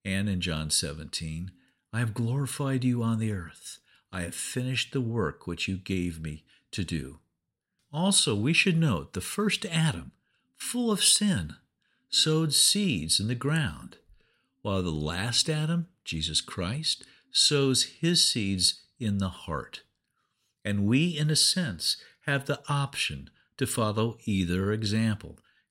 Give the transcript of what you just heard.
And in John 17, I have glorified you on the earth. I have finished the work which you gave me to do. Also, we should note the first Adam, full of sin, sowed seeds in the ground, while the last Adam, Jesus Christ, sows his seeds in the heart. And we, in a sense, have the option to follow either example.